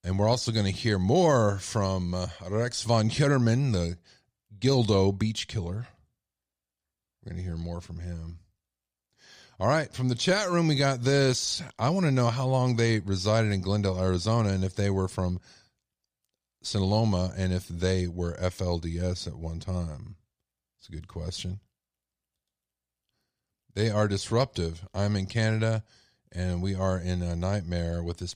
and we're also going to hear more from uh, rex von kiederman the gildo beach killer we're going to hear more from him all right from the chat room we got this i want to know how long they resided in glendale arizona and if they were from sinaloa and if they were flds at one time Good question. They are disruptive. I'm in Canada and we are in a nightmare with this